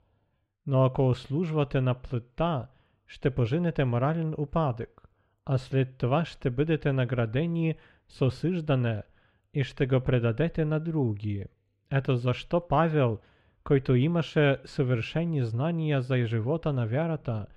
Но ако ослужвате на плита, ще пожинете морален упадок, а слід това ще бидете наградені сосиждане і ще го предадете на другі. Ето за защо Павел – който имаше съвършени знания за живота на вярата,